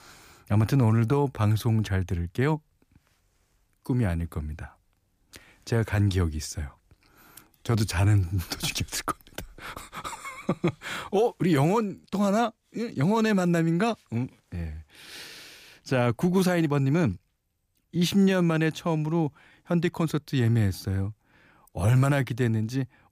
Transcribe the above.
아무튼 오늘도 방송 잘 들을게요. 꿈이 아닐 겁니다. 제가 간 기억이 있어요. 저도 자는 도중에 들을 겁니다. 어? 우리 영원 또 하나 응? 영원의 만남인가? 예자 구구사인이 번님은 20년 만에 처음으로 현대 콘서트 예매했어요. 얼마나 기대했는지